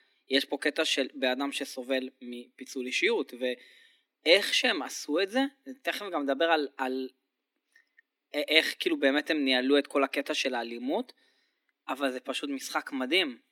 יש פה קטע של בן אדם שסובל מפיצול אישיות, ואיך שהם עשו את זה, תכף גם נדבר על איך, כאילו, באמת הם ניהלו את כל הקטע של האלימות. אבל זה פשוט משחק מדהים.